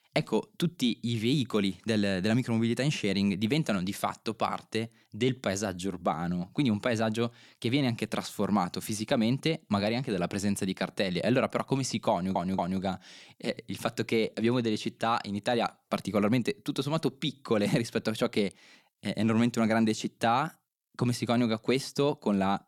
Ecco, tutti i veicoli del, della micromobilità in sharing diventano di fatto parte del paesaggio urbano, quindi un paesaggio che viene anche trasformato fisicamente, magari anche dalla presenza di cartelli. E allora però come si coniuga eh, il fatto che abbiamo delle città in Italia particolarmente, tutto sommato piccole rispetto a ciò che è normalmente una grande città, come si coniuga questo con la